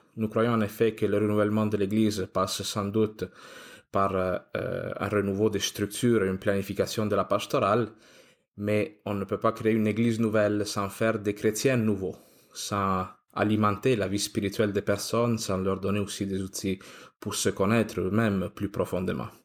Nous croyons en effet que le renouvellement de l'Église passe sans doute par euh, un renouveau des structures et une planification de la pastorale, mais on ne peut pas créer une Église nouvelle sans faire des chrétiens nouveaux, sans alimenter la vie spirituelle des personnes, sans leur donner aussi des outils pour se connaître eux-mêmes plus profondément.